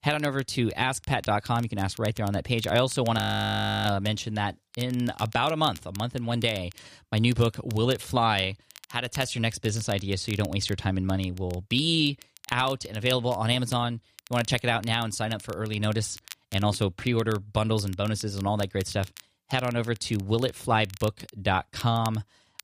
head on over to askpat.com. You can ask right there on that page. I also want to mention that in about a month, a month and one day, my new book "Will It Fly: How to Test Your Next Business Idea So You Don't Waste Your Time and Money" will be out and available on Amazon. If you want to check it out now and sign up for early notice. And also pre order bundles and bonuses and all that great stuff. Head on over to willitflybook.com.